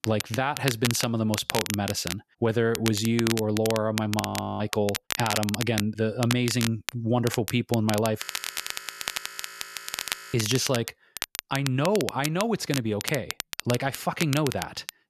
Like, that has been some of the most potent medicine, whether it was you or Laura, my mom, Michael. Adam, again, the amazing, wonderful people in my life is just like, I know, I know it's going to be okay. Like, I fucking know that.